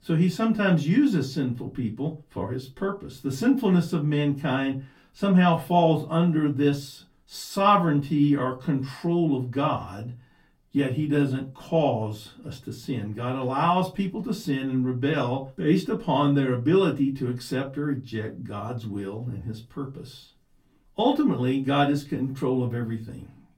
so he sometimes uses sinful people for his purpose the sinfulness of mankind somehow falls under this sovereignty or control of god yet he doesn't cause us to sin god allows people to sin and rebel based upon their ability to accept or reject god's will and his purpose ultimately god is in control of everything